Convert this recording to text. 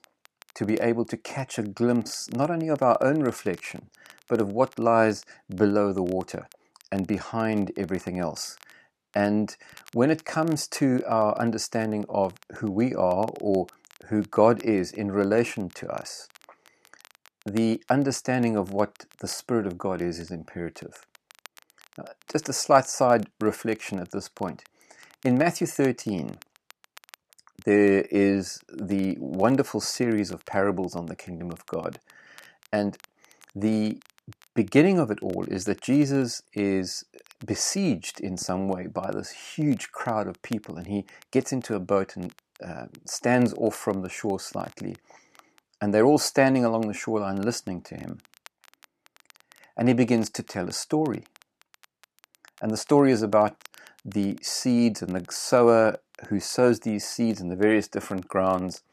to be able to catch a glimpse, not only of our own reflection, but of what lies below the water and behind everything else. And when it comes to our understanding of who we are or who God is in relation to us, the understanding of what the Spirit of God is is imperative. Just a slight side reflection at this point. In Matthew 13, there is the wonderful series of parables on the kingdom of God. And the beginning of it all is that Jesus is besieged in some way by this huge crowd of people. And he gets into a boat and uh, stands off from the shore slightly. And they're all standing along the shoreline listening to him. And he begins to tell a story. And the story is about the seeds and the sower who sows these seeds in the various different grounds.